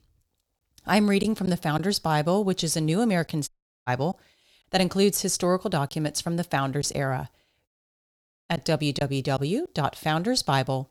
I'm reading from the Founders Bible, which is a New American Standard Bible that includes historical documents from the Founders era. at